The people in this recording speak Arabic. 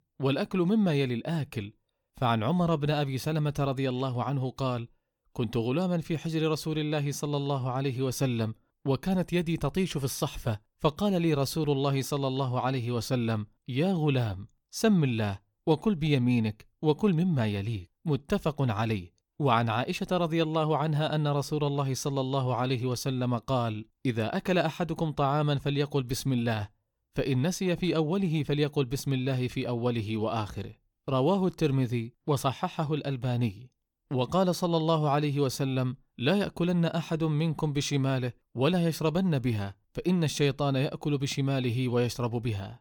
والاكل مما يلي الاكل فعن عمر بن ابي سلمه رضي الله عنه قال كنت غلاما في حجر رسول الله صلى الله عليه وسلم وكانت يدي تطيش في الصحفه فقال لي رسول الله صلى الله عليه وسلم يا غلام سم الله وكل بيمينك وكل مما يليك متفق عليه وعن عائشة رضي الله عنها أن رسول الله صلى الله عليه وسلم قال: إذا أكل أحدكم طعاما فليقل بسم الله، فإن نسي في أوله فليقل بسم الله في أوله وآخره، رواه الترمذي وصححه الألباني. وقال صلى الله عليه وسلم: "لا يأكلن أحد منكم بشماله ولا يشربن بها فإن الشيطان يأكل بشماله ويشرب بها"